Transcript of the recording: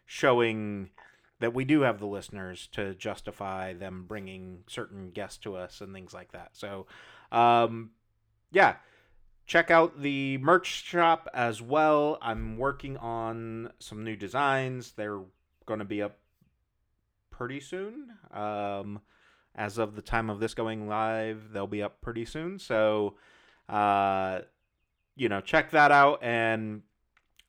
showing that we do have the listeners to justify them bringing certain guests to us and things like that. So, um, yeah. Check out the merch shop as well. I'm working on some new designs. They're going to be up pretty soon. Um, as of the time of this going live, they'll be up pretty soon. So, uh, you know, check that out and